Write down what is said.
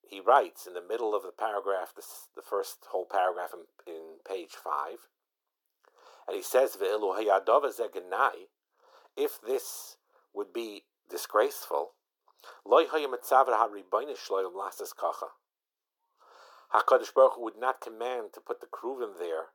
he writes in the middle of the paragraph, this, the first whole paragraph in, in page 5, and he says, If this would be disgraceful, HaKadosh Baruch would not command to put the kruvim there,